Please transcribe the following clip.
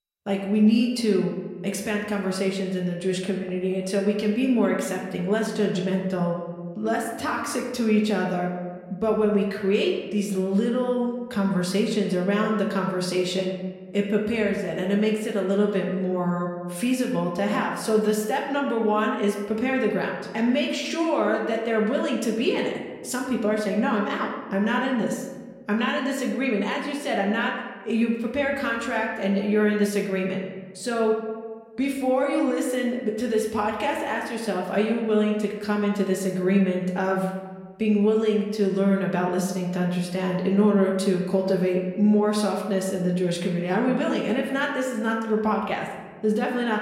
Like we need to expand conversations in the Jewish community, so we can be more accepting, less judgmental, less toxic to each other. But when we create these little conversations around the conversation it prepares it and it makes it a little bit more feasible to have so the step number 1 is prepare the ground and make sure that they're willing to be in it some people are saying no i'm out i'm not in this i'm not in this agreement as you said i'm not you prepare a contract and you're in this agreement so before you listen to this podcast ask yourself are you willing to come into this agreement of being willing to learn about listening to understand in order to cultivate more softness in the Jewish community. Are we willing? And if not, this is not your podcast. This is definitely not